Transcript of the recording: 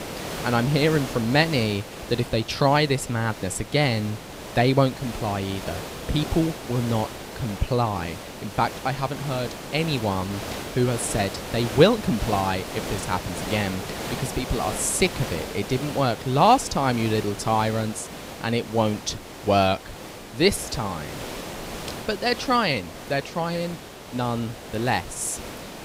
And I'm hearing from many that if they try this madness again, they won't comply either. People will not Comply. In fact, I haven't heard anyone who has said they will comply if this happens again because people are sick of it. It didn't work last time, you little tyrants, and it won't work this time. But they're trying, they're trying nonetheless.